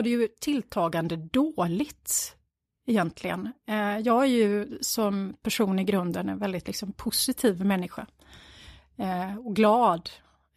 ju tilltagande dåligt. Egentligen. Eh, jag är ju som person i grunden en väldigt liksom, positiv människa. Eh, och glad.